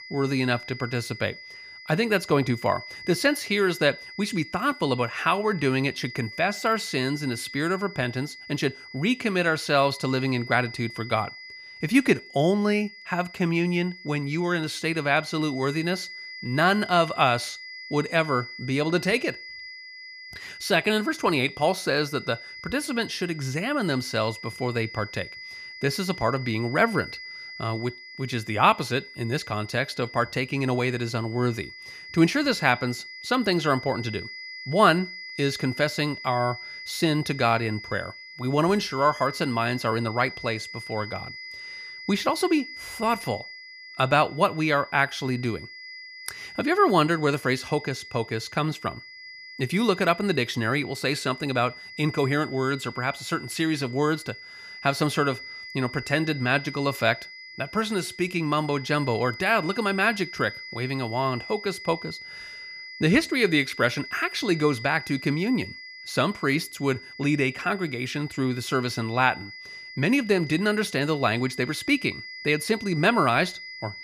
worthy enough to participate. I think that's going too far. The sense here is that we should be thoughtful about how we're doing it. Should confess our sins in a spirit of repentance, and should recommit ourselves to living in gratitude for God. If you could only have communion when you were in a state of absolute worthiness, none of us would ever be able to take it. Second, in verse twenty-eight, Paul says that the participants should examine themselves before they partake. This is a part of being reverent, uh, which which is the opposite in this context of partaking in a way that is unworthy. To ensure this happens, some things are important to do. One is confessing our sin to God in prayer. We want to ensure our hearts and minds are in the right place before God. We should also be thoughtful about what we are actually doing. Have you ever wondered where the phrase hocus pocus comes from? If you look it up in the dictionary, it will say something about incoherent words or perhaps a certain series of words to have some sort of, you know, pretended magical effect. That person is speaking mumbo jumbo or dad look at my magic trick waving a wand hocus pocus the history of the expression actually goes back to communion some priests would lead a congregation through the service in latin many of them didn't understand the language they were speaking they had simply memorized or